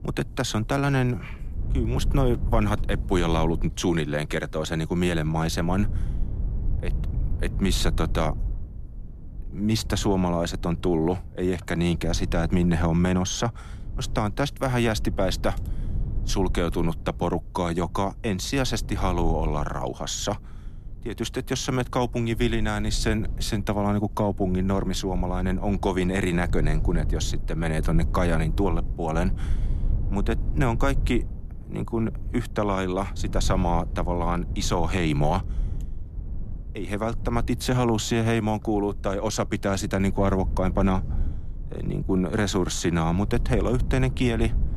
mutta että tässä on tällainen, kyllä, minusta noin vanhat eppujalla ollut nyt suunnilleen kertoo sen niin mielenmaiseman, että et missä tota. Mistä suomalaiset on tullut? Ei ehkä niinkään sitä, että minne he on menossa, Tämä on tästä vähän jästipäistä sulkeutunutta porukkaa, joka ensisijaisesti haluaa olla rauhassa. Tietysti, että jos menet kaupungin vilinään, niin sen, sen tavallaan niin kuin kaupungin normisuomalainen on kovin erinäköinen kuin että jos sitten menee tuonne kajanin tuolle puolen. Mutta ne on kaikki niin kuin yhtä lailla sitä samaa tavallaan isoa heimoa ei he välttämättä itse halua siihen heimoon kuulua tai osa pitää sitä niin kuin arvokkaimpana niin resurssinaan, mutta heillä on yhteinen kieli,